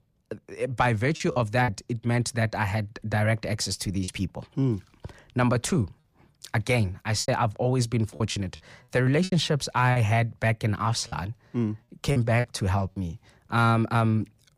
by virtue of that, it meant that I had direct access to these people. Mm. Number two. Again, I say I've always been fortunate. The relationships I had back in Afslan mm. came back to help me. Um, um,